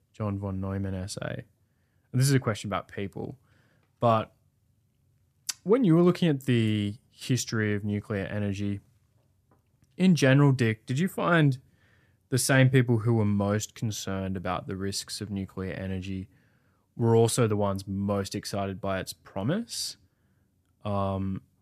John von Neumann essay. And this is a question about people, but when you were looking at the history of nuclear energy in general, Dick, did you find the same people who were most concerned about the risks of nuclear energy were also the ones most excited by its promise? Um,